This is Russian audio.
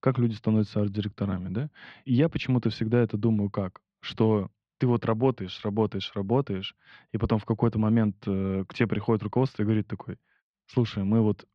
как люди становятся арт-директорами, да? И я почему-то всегда это думаю, как, что ты вот работаешь, работаешь, работаешь, и потом в какой-то момент э, к тебе приходит руководство и говорит такой: "Слушай, мы вот